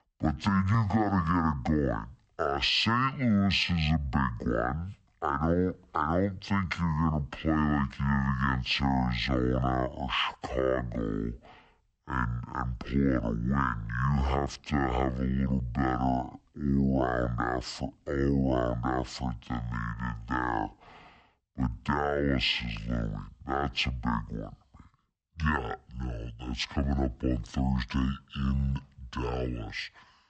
but they do got to get it going. Uh St. Louis is a big one. I don't I don't think you're going to play like you did against Arizona or Chicago. And and pull out a win. You have to have a little better all round effort, all round effort than they did there. But Dallas is looming. That's a big one to me. Yeah, no, that's coming up on Thursday in Dallas.